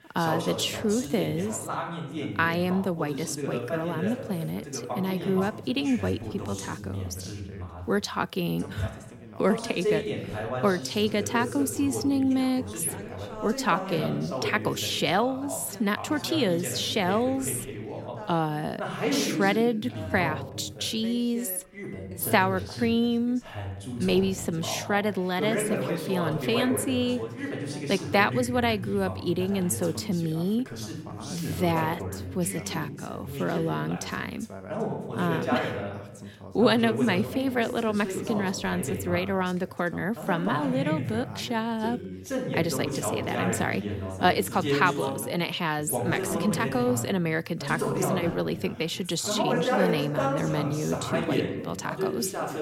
Uh, the truth is, I am the whitest white girl on the planet, and I grew up eating white people tacos. We're talking Ortega, Ortega taco seasoning mix. We're talking taco shells, not tortillas, shells, uh, shredded craft cheese, sour cream, maybe some shredded lettuce if you're feeling fancy. Like that was what I grew up eating. And so to me, that was a taco for a long time. Um, one of my favorite little Mexican restaurants that's right around the corner from my little bookshop. I just like to say that. I'm sorry. Uh, it's called Pablo's and it has Mexican tacos and American tacos. And I really think they should just change the name on their menu to white people tacos.